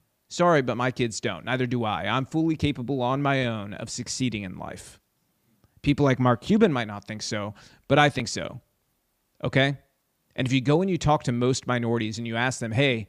Sorry, but my kids don't. Neither do I. I'm fully capable on my own of succeeding in life. People like Mark Cuban might not think so, but I think so. Okay? And if you go and you talk to most minorities and you ask them, "Hey,